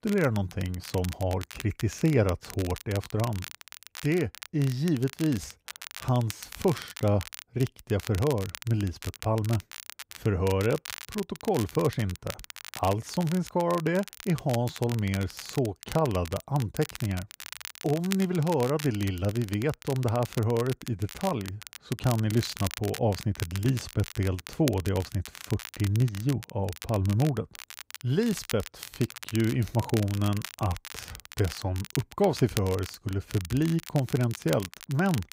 någonting som har kritiserats hårt i efterhand. Det är givetvis hans första riktiga förhör med Lisbeth Palme. Förhöret protokollförs inte. Allt som finns kvar av det är Hans Holmérs så kallade anteckningar. Om ni vill höra det lilla vi vet om det här förhöret i detalj så kan ni lyssna på avsnittet Lisbeth del 2, det är avsnitt 49 av Palmemordet. Lisbeth fick ju informationen att det som uppgavs i för skulle förbli konfidentiellt, men